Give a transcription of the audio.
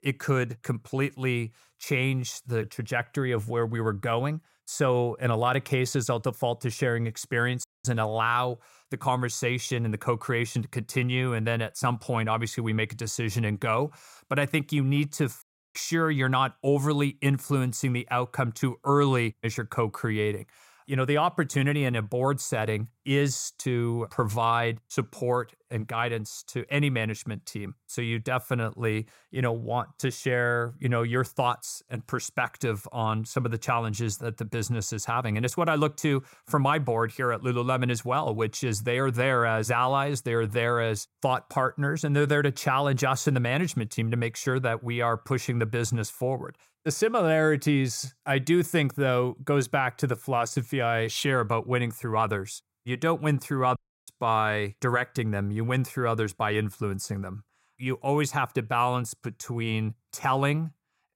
it could completely change the trajectory of where we were going. So, in a lot of cases, I'll default to sharing experiences and allow the conversation and the co creation to continue. And then at some point, obviously, we make a decision and go. But I think you need to f- make sure you're not overly influencing the outcome too early as you're co creating. You know, the opportunity in a board setting is to provide support and guidance to any management team so you definitely you know want to share you know your thoughts and perspective on some of the challenges that the business is having and it's what i look to for my board here at lululemon as well which is they're there as allies they're there as thought partners and they're there to challenge us in the management team to make sure that we are pushing the business forward the similarities i do think though goes back to the philosophy i share about winning through others you don't win through others by directing them you win through others by influencing them you always have to balance between telling